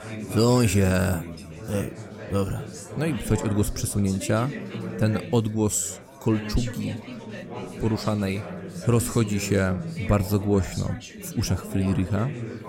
Są się. Ej, Dobra. No i słychać odgłos przesunięcia. Ten odgłos kolczugi poruszanej rozchodzi się bardzo głośno w uszach Friedricha.